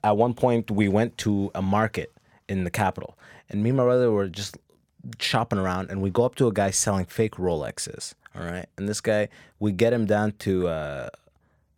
at one point, we went to a market in the capital, and me and my brother were just shopping around. And we go up to a guy selling fake Rolexes, all right? And this guy, we get him down to. Uh,